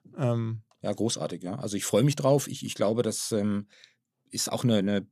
Ja, großartig. Ja. Also ich freue mich drauf. Ich, ich glaube, das ähm, ist auch eine, eine